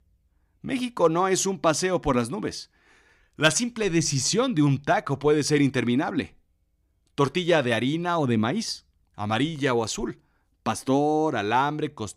México no es un paseo por las nubes. La simple decisión de un taco puede ser interminable. Tortilla de harina o de maíz, amarilla o azul, pastor, alambre,